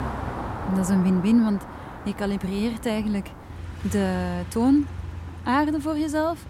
dat is een win-win, want je kalibreert eigenlijk de toonaarde voor jezelf